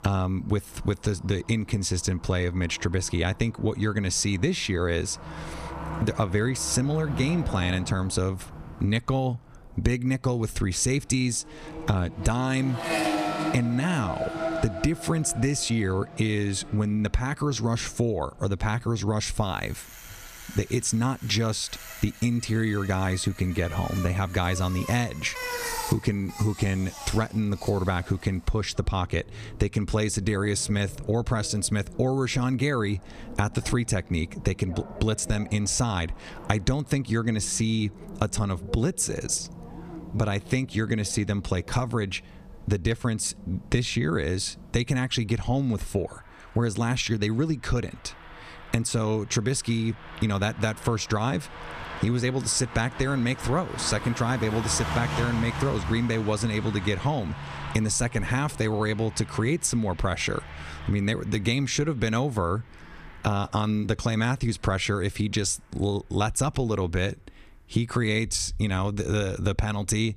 um, with with the the inconsistent play of Mitch Trubisky. I think what you're going to see this year is a very similar game plan in terms of nickel, big nickel with three safeties, uh, dime, and now. The difference this year is when the Packers rush four or the Packers rush five, it's not just the interior guys who can get home. They have guys on the edge who can, who can threaten the quarterback, who can push the pocket. They can play Sedarius Smith or Preston Smith or Rashawn Gary at the three technique. They can blitz them inside. I don't think you're going to see a ton of blitzes, but I think you're going to see them play coverage. The difference this year is they can actually get home with four, whereas last year they really couldn't. And so Trubisky, you know that that first drive, he was able to sit back there and make throws. Second drive, able to sit back there and make throws. Green Bay wasn't able to get home. In the second half, they were able to create some more pressure. I mean, the game should have been over uh, on the Clay Matthews pressure if he just lets up a little bit. He creates, you know, the, the the penalty